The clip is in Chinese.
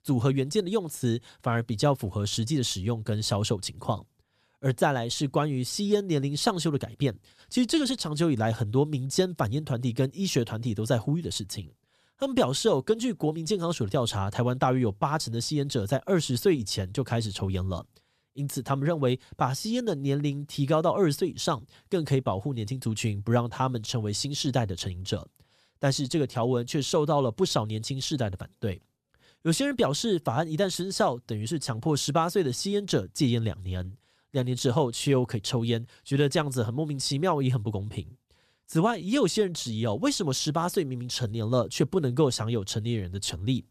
组合元件的用词，反而比较符合实际的使用跟销售情况。而再来是关于吸烟年龄上修的改变，其实这个是长久以来很多民间反烟团体跟医学团体都在呼吁的事情。他们表示哦，根据国民健康署的调查，台湾大约有八成的吸烟者在二十岁以前就开始抽烟了。因此，他们认为把吸烟的年龄提高到二十岁以上，更可以保护年轻族群，不让他们成为新时代的成瘾者。但是这个条文却受到了不少年轻世代的反对。有些人表示，法案一旦生效，等于是强迫十八岁的吸烟者戒烟两年，两年之后却又可以抽烟，觉得这样子很莫名其妙，也很不公平。此外，也有些人质疑哦，为什么十八岁明明成年了，却不能够享有成年人的权利